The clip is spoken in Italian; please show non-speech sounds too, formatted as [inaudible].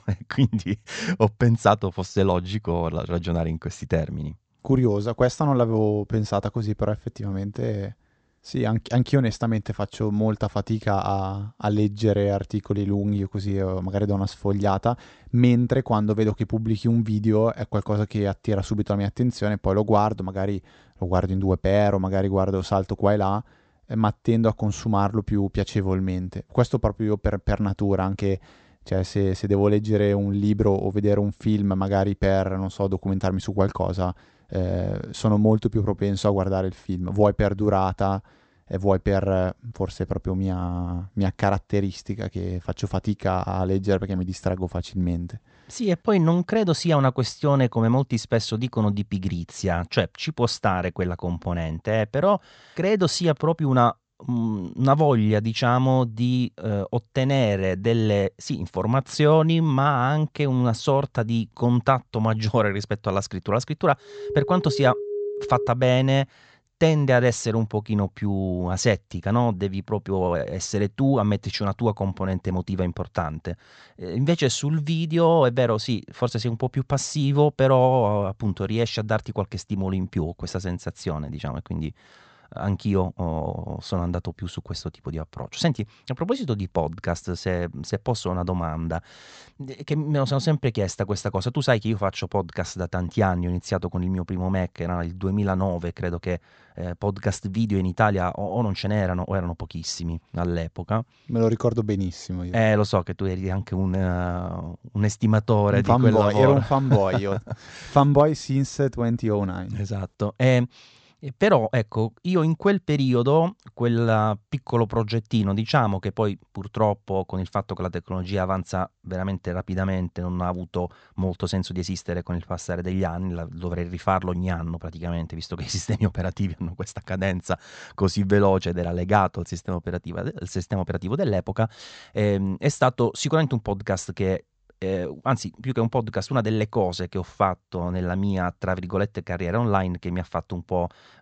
[ride] Quindi ho pensato fosse logico ragionare in questi termini. Curiosa, questa non l'avevo pensata così, però effettivamente. Sì, anch'io onestamente faccio molta fatica a, a leggere articoli lunghi o così magari da una sfogliata, mentre quando vedo che pubblichi un video è qualcosa che attira subito la mia attenzione, poi lo guardo, magari lo guardo in due per o magari guardo salto qua e là, ma tendo a consumarlo più piacevolmente. Questo proprio per, per natura, anche cioè se, se devo leggere un libro o vedere un film, magari per, non so, documentarmi su qualcosa. Eh, sono molto più propenso a guardare il film vuoi per durata e vuoi per forse proprio mia, mia caratteristica che faccio fatica a leggere perché mi distraggo facilmente sì e poi non credo sia una questione come molti spesso dicono di pigrizia cioè ci può stare quella componente eh? però credo sia proprio una una voglia diciamo di eh, ottenere delle sì, informazioni ma anche una sorta di contatto maggiore rispetto alla scrittura la scrittura per quanto sia fatta bene tende ad essere un pochino più asettica no devi proprio essere tu a metterci una tua componente emotiva importante eh, invece sul video è vero sì forse sei un po' più passivo però appunto riesce a darti qualche stimolo in più questa sensazione diciamo e quindi anch'io oh, sono andato più su questo tipo di approccio senti a proposito di podcast se, se posso una domanda che me lo sono sempre chiesta questa cosa tu sai che io faccio podcast da tanti anni ho iniziato con il mio primo Mac era il 2009 credo che eh, podcast video in Italia o, o non ce n'erano o erano pochissimi all'epoca me lo ricordo benissimo io. eh lo so che tu eri anche un uh, un estimatore un fanboy fan ero un fanboy [ride] fanboy since 2009 esatto e eh, però ecco, io in quel periodo, quel piccolo progettino, diciamo che poi purtroppo con il fatto che la tecnologia avanza veramente rapidamente non ha avuto molto senso di esistere con il passare degli anni, dovrei rifarlo ogni anno praticamente, visto che i sistemi operativi hanno questa cadenza così veloce ed era legato al sistema operativo, al sistema operativo dell'epoca, ehm, è stato sicuramente un podcast che... Eh, anzi più che un podcast una delle cose che ho fatto nella mia tra virgolette carriera online che mi ha fatto un